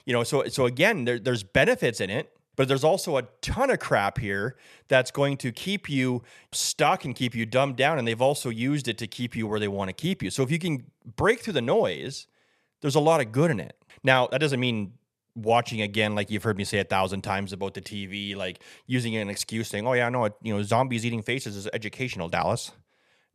you know so so again there, there's benefits in it but there's also a ton of crap here that's going to keep you stuck and keep you dumbed down and they've also used it to keep you where they want to keep you so if you can break through the noise there's a lot of good in it now that doesn't mean watching again, like you've heard me say a thousand times about the TV, like using an excuse saying, oh yeah, I know what, you know, zombies eating faces is educational Dallas.